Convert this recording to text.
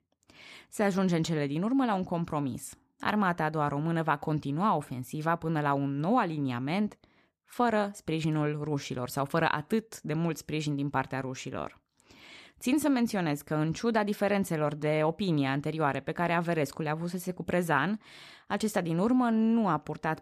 Se ajunge în cele din urmă la un compromis. Armata a doua română va continua ofensiva până la un nou aliniament fără sprijinul rușilor sau fără atât de mult sprijin din partea rușilor. Țin să menționez că, în ciuda diferențelor de opinie anterioare pe care Averescu le-a vusese cu prezan, acesta, din urmă, nu a purtat